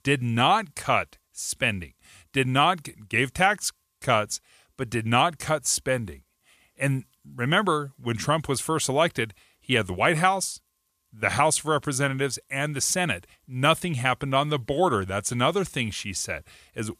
did not cut spending, did not give tax cuts, but did not cut spending. And remember when Trump was first elected he had the White House the House of Representatives and the Senate nothing happened on the border that's another thing she said is